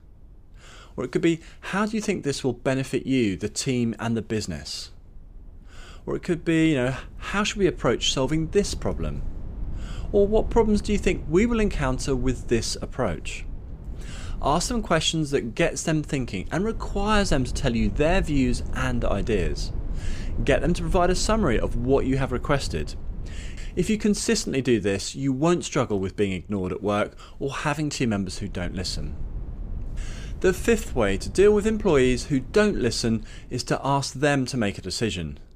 Or it could be, how do you think this will benefit you, the team and the business? or it could be, you know, how should we approach solving this problem? or what problems do you think we will encounter with this approach? ask them questions that gets them thinking and requires them to tell you their views and ideas. get them to provide a summary of what you have requested. if you consistently do this, you won't struggle with being ignored at work or having team members who don't listen. the fifth way to deal with employees who don't listen is to ask them to make a decision.